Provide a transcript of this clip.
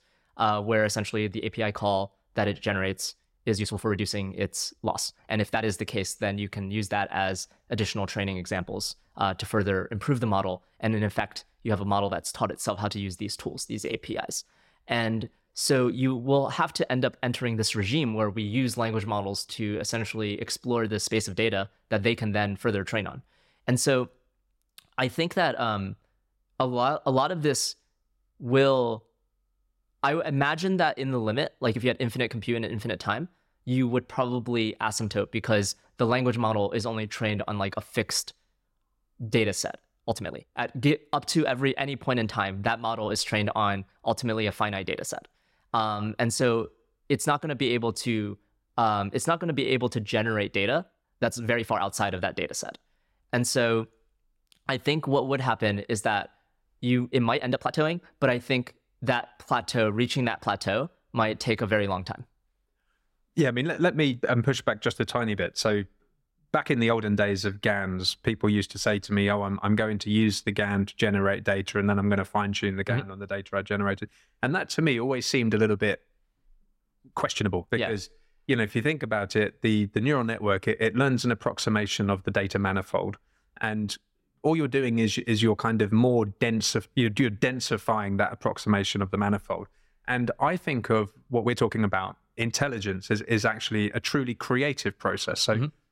uh, where essentially the API call that it generates is useful for reducing its loss. And if that is the case, then you can use that as additional training examples uh, to further improve the model. And in effect, you have a model that's taught itself how to use these tools, these APIs, and so you will have to end up entering this regime where we use language models to essentially explore the space of data that they can then further train on, and so I think that um, a lot, a lot of this will, I imagine that in the limit, like if you had infinite compute and infinite time, you would probably asymptote because the language model is only trained on like a fixed data set ultimately at up to every any point in time that model is trained on ultimately a finite data set um, and so it's not going to be able to um, it's not going to be able to generate data that's very far outside of that data set and so i think what would happen is that you it might end up plateauing but i think that plateau reaching that plateau might take a very long time yeah i mean let, let me push back just a tiny bit so Back in the olden days of GANs, people used to say to me, "Oh, I'm, I'm going to use the GAN to generate data and then I'm going to fine-tune the GAN mm-hmm. on the data I generated." And that to me always seemed a little bit questionable because, yeah. you know, if you think about it, the the neural network, it, it learns an approximation of the data manifold, and all you're doing is is you're kind of more dense you're, you're densifying that approximation of the manifold. And I think of what we're talking about intelligence is is actually a truly creative process. So mm-hmm